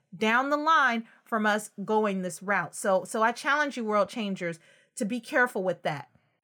down the line from us going this route. So, so I challenge you, world changers, to be careful with that.